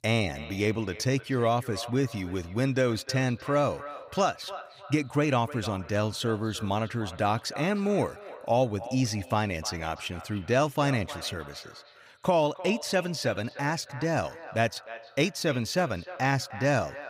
and be able to take your office with you with Windows 10 Pro. Plus, get great offers on Dell servers, monitors, docs, and more, all with easy financing options through Dell Financial Services. Call 877 Ask Dell. That's 877 Ask Dell.